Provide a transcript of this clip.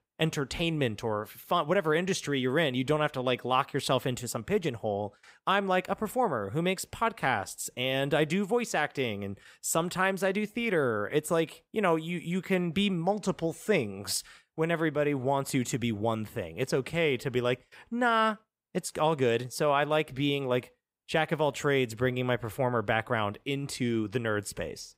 entertainment or fun, whatever industry you're in you don't have to like lock yourself into some pigeonhole. I'm like a performer who makes podcasts and I do voice acting and sometimes I do theater. It's like, you know, you you can be multiple things when everybody wants you to be one thing. It's okay to be like, nah, it's all good. So I like being like jack of all trades bringing my performer background into the nerd space.